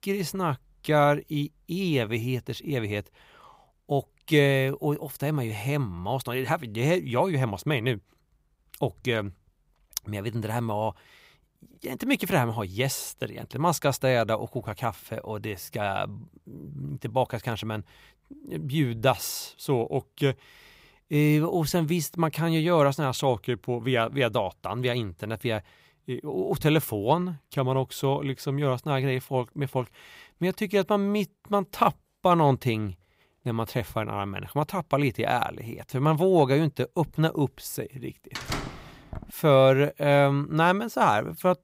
snackar i evigheters evighet. Och, och ofta är man ju hemma hos det här, det här, Jag är ju hemma hos mig nu. Och, men jag vet inte det här med att... Det är inte mycket för det här med att ha gäster egentligen. Man ska städa och koka kaffe och det ska inte bakas kanske men bjudas. så. Och, och sen visst, man kan ju göra sådana här saker på, via, via datan, via internet via, och telefon kan man också liksom göra sådana här grejer folk, med folk. Men jag tycker att man, man tappar någonting när man träffar en annan människa. Man tappar lite i ärlighet för man vågar ju inte öppna upp sig riktigt. För, eh, nej men så här, för att